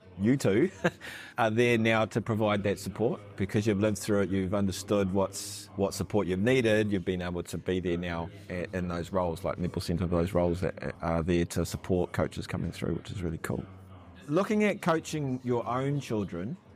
You two are there now to provide that support because you've lived through it. You've understood what's what support you've needed. You've been able to be there now in those roles, like Nibble Centre, those roles that are there to support coaches coming through, which is really cool. Looking at coaching your own children,